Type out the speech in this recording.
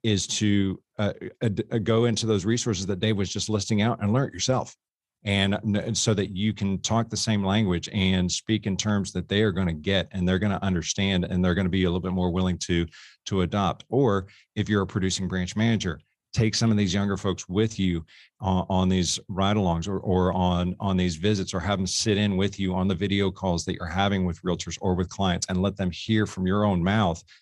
is to uh, uh, go into those resources that dave was just listing out and learn it yourself and so that you can talk the same language and speak in terms that they are going to get and they're going to understand and they're going to be a little bit more willing to, to adopt or if you're a producing branch manager take some of these younger folks with you uh, on these ride-alongs or, or on, on these visits or have them sit in with you on the video calls that you're having with realtors or with clients and let them hear from your own mouth